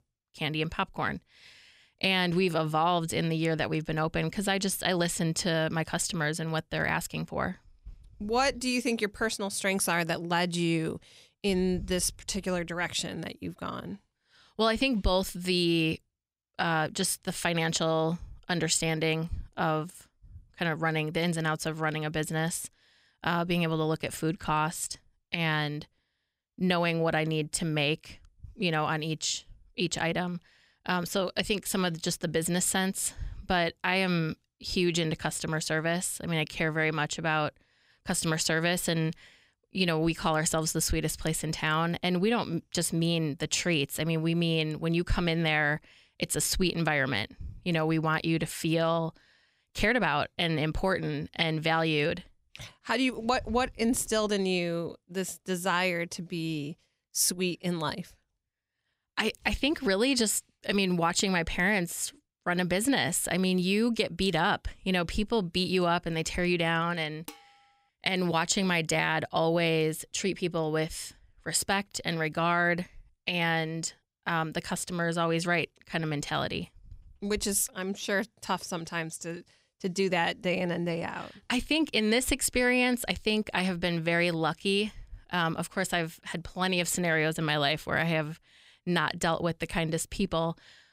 candy and popcorn. And we've evolved in the year that we've been open because I just I listen to my customers and what they're asking for. What do you think your personal strengths are that led you in this particular direction that you've gone? Well, I think both the uh, just the financial understanding of kind of running the ins and outs of running a business, uh being able to look at food cost and knowing what I need to make, you know, on each each item. Um so I think some of the, just the business sense, but I am huge into customer service. I mean, I care very much about customer service and you know, we call ourselves the sweetest place in town, and we don't just mean the treats. I mean, we mean when you come in there, it's a sweet environment. You know, we want you to feel cared about and important and valued. How do you? What what instilled in you this desire to be sweet in life? I I think really just I mean watching my parents run a business. I mean, you get beat up. You know, people beat you up and they tear you down and. And watching my dad always treat people with respect and regard and um, the customer is always right kind of mentality. Which is, I'm sure, tough sometimes to, to do that day in and day out. I think in this experience, I think I have been very lucky. Um, of course, I've had plenty of scenarios in my life where I have not dealt with the kindest people,